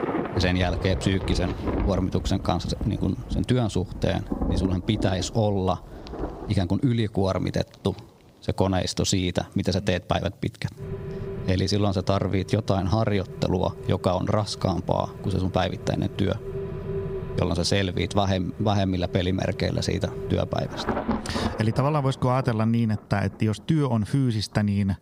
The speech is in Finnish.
ja sen jälkeen psyykkisen kuormituksen kanssa niin kun sen työn suhteen, niin sulla pitäisi olla ikään kuin ylikuormitettu se koneisto siitä, mitä sä teet päivät pitkät. Eli silloin sä tarvitset jotain harjoittelua, joka on raskaampaa kuin se sun päivittäinen työ, jolloin sä selviit vähem- vähemmillä pelimerkeillä siitä työpäivästä. Eli tavallaan voisiko ajatella niin, että, että jos työ on fyysistä, niin...